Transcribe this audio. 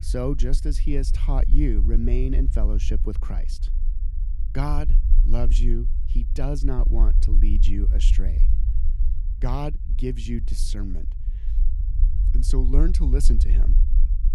so, just as he has taught you, remain in fellowship with Christ. God loves you. He does not want to lead you astray. God gives you discernment. And so, learn to listen to him